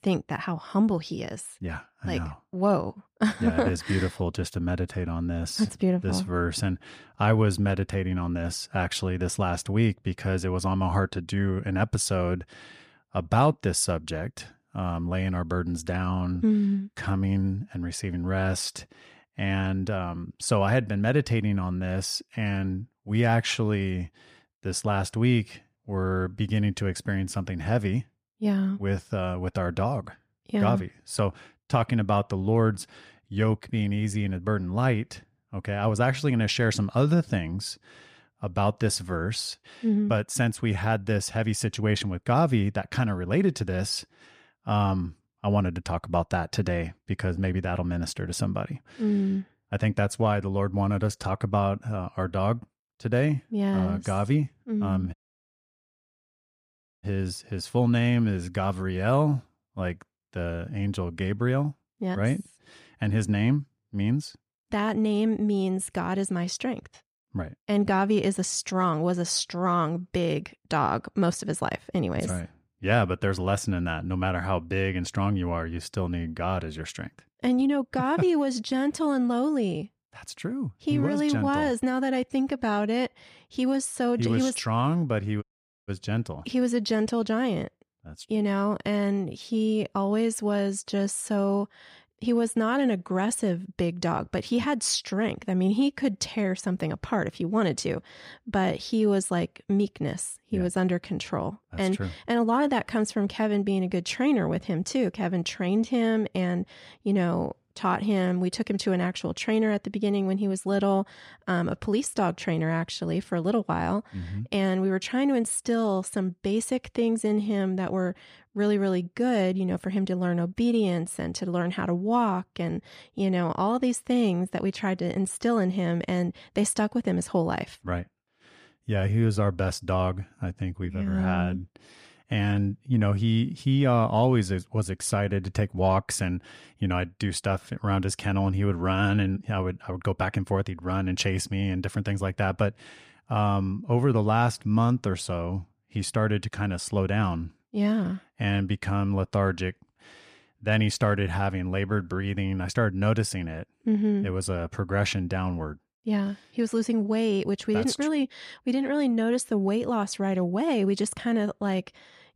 think that how humble He is. Yeah. I like know. whoa. yeah, it is beautiful just to meditate on this. That's beautiful. This verse, and I was meditating on this actually this last week because it was on my heart to do an episode about this subject. Um, laying our burdens down, mm-hmm. coming and receiving rest. And um, so I had been meditating on this, and we actually, this last week, were beginning to experience something heavy yeah. with, uh, with our dog, yeah. Gavi. So, talking about the Lord's yoke being easy and a burden light, okay, I was actually going to share some other things about this verse. Mm-hmm. But since we had this heavy situation with Gavi that kind of related to this, um I wanted to talk about that today because maybe that'll minister to somebody. Mm. I think that's why the Lord wanted us to talk about uh, our dog today. Yes. Uh, Gavi. Mm-hmm. Um his his full name is Gavriel, like the angel Gabriel, yes. right? And his name means That name means God is my strength. Right. And Gavi is a strong was a strong big dog most of his life anyways. That's right. Yeah, but there's a lesson in that. No matter how big and strong you are, you still need God as your strength. And you know, Gavi was gentle and lowly. That's true. He, he really was, was. Now that I think about it, he was so he, ge- was he was strong, but he was gentle. He was a gentle giant. That's true. you know, and he always was just so he was not an aggressive big dog but he had strength i mean he could tear something apart if he wanted to but he was like meekness he yeah. was under control That's and true. and a lot of that comes from kevin being a good trainer with him too kevin trained him and you know Taught him. We took him to an actual trainer at the beginning when he was little, um, a police dog trainer, actually, for a little while. Mm-hmm. And we were trying to instill some basic things in him that were really, really good, you know, for him to learn obedience and to learn how to walk and, you know, all of these things that we tried to instill in him. And they stuck with him his whole life. Right. Yeah. He was our best dog, I think we've yeah. ever had. And you know he he uh, always is, was excited to take walks and you know I'd do stuff around his kennel and he would run and I would I would go back and forth he'd run and chase me and different things like that but um, over the last month or so he started to kind of slow down yeah and become lethargic then he started having labored breathing I started noticing it mm-hmm. it was a progression downward. Yeah, he was losing weight, which we That's didn't tr- really we didn't really notice the weight loss right away. We just kind of like,